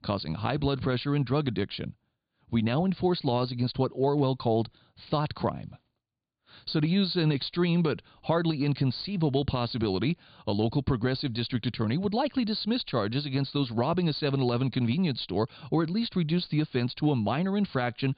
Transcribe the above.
causing high blood pressure and drug addiction. We now enforce laws against what Orwell called thought crime. So to use an extreme but hardly inconceivable possibility, a local progressive district attorney would likely dismiss charges against those robbing a 7-Eleven convenience store or at least reduce the offense to a minor infraction